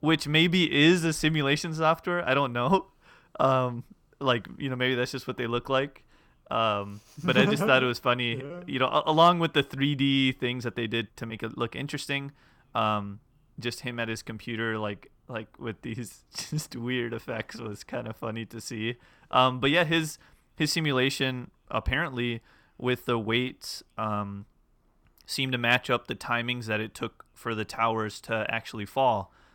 which maybe is a simulation software. I don't know. Um, like, you know, maybe that's just what they look like. Um, but I just thought it was funny, yeah. you know, a- along with the 3D things that they did to make it look interesting. Um, just him at his computer, like like with these just weird effects, was kind of funny to see. Um, but yeah, his his simulation apparently with the weights um, seemed to match up the timings that it took for the towers to actually fall.